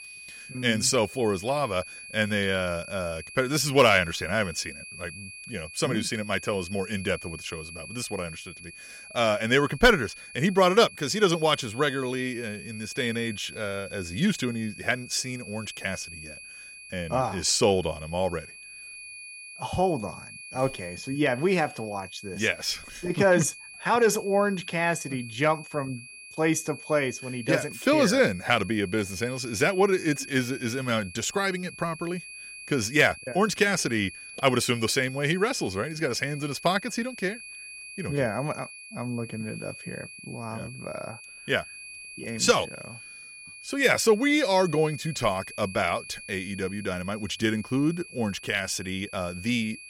And so floor is lava, and they uh uh compet- this is what I understand. I haven't seen it, like you know somebody mm-hmm. who's seen it might tell us more in depth of what the show is about, but this is what I understood it to be. Uh, and they were competitors, and he brought it up because he doesn't watch as regularly uh, in this day and age uh, as he used to, and he hadn't seen Orange Cassidy yet, and ah. is sold on him already. Hold on. Okay, so yeah, we have to watch this. Yes, because how does Orange Cassidy jump from place to place when he doesn't? Yeah, fill care? us in. How to be a business analyst? Is that what it's is? Is am I describing it properly? Because yeah, yeah, Orange Cassidy, I would assume the same way he wrestles, right? He's got his hands in his pockets. He don't care. You don't. Yeah, care. I'm. I'm looking it up here. A Lot yeah. of uh, yeah. Games so. Show. So yeah, so we are going to talk about AEW Dynamite which did include Orange Cassidy, uh, the